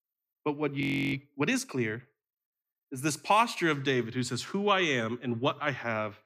But what you what is clear is this posture of David who says who I am and what I have